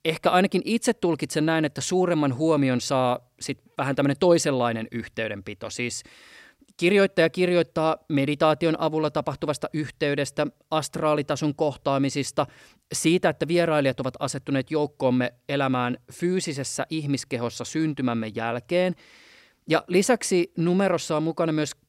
ehkä ainakin itse tulkitsen näin, että suuremman huomion saa sit vähän tämmöinen toisenlainen yhteydenpito. Siis kirjoittaja kirjoittaa meditaation avulla tapahtuvasta yhteydestä, astraalitason kohtaamisista, siitä, että vierailijat ovat asettuneet joukkoomme elämään fyysisessä ihmiskehossa syntymämme jälkeen. Ja lisäksi numerossa on mukana myös